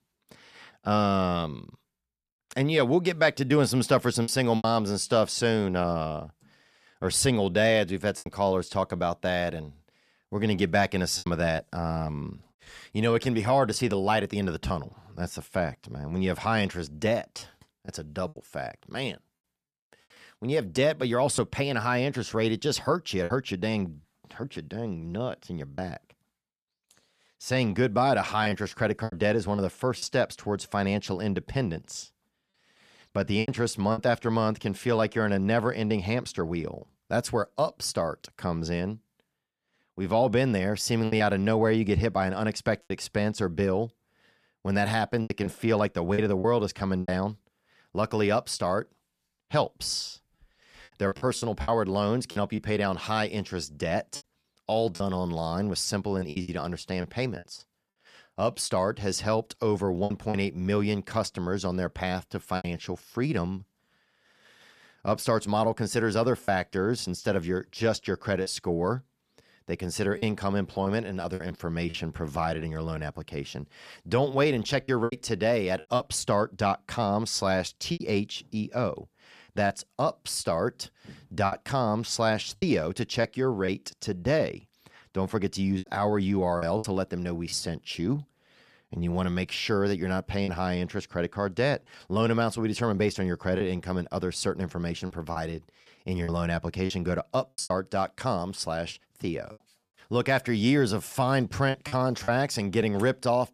Um and yeah, we'll get back to doing some stuff for some single moms and stuff soon uh or single dads. We've had some callers talk about that and we're going to get back into some of that um you know, it can be hard to see the light at the end of the tunnel. That's a fact, man. When you have high-interest debt, that's a double fact, man. When you have debt but you're also paying a high-interest rate, it just hurts you, it hurts your dang, hurts your dang nuts in your back. Saying goodbye to high-interest credit card debt is one of the first steps towards financial independence. But the interest month after month can feel like you're in a never-ending hamster wheel. That's where Upstart comes in. We've all been there, seemingly out of nowhere you get hit by an unexpected expense or bill. When that happens, it can feel like the weight of the world is coming down. Luckily, Upstart helps. Their personal powered loans can help you pay down high-interest debt, all done online with simple and easy to understand payments. Upstart has helped over 1.8 million customers on their path to financial freedom. Upstart's model considers other factors instead of your just your credit score they consider income employment and other information provided in your loan application don't wait and check your rate today at upstart.com slash theo that's upstart.com slash theo to check your rate today don't forget to use our url to let them know we sent you and you want to make sure that you're not paying high interest credit card debt loan amounts will be determined based on your credit income and other certain information provided in your loan application go to upstart.com slash Theo, look. After years of fine print contracts and getting ripped off